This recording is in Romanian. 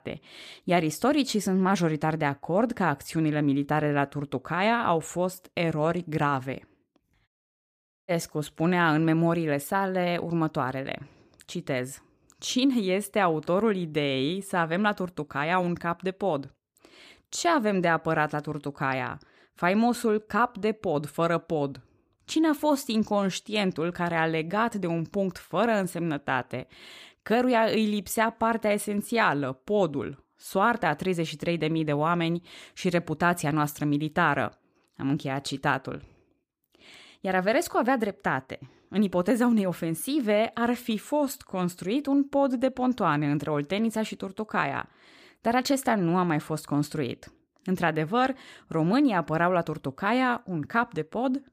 iar istoricii sunt majoritar de acord că acțiunile militare de la Turtucaia au fost erori grave. Averescu spunea în memoriile sale următoarele. Citez: Cine este autorul ideii să avem la Turtucaia un cap de pod? Ce avem de apărat la Turtucaia? Faimosul cap de pod fără pod. Cine a fost inconștientul care a legat de un punct fără însemnătate, căruia îi lipsea partea esențială, podul, soarta a 33.000 de oameni și reputația noastră militară? Am încheiat citatul. Iar Averescu avea dreptate. În ipoteza unei ofensive, ar fi fost construit un pod de pontoane între Oltenița și Turtucaia, dar acesta nu a mai fost construit. Într-adevăr, românii apărau la Turtucaia un cap de pod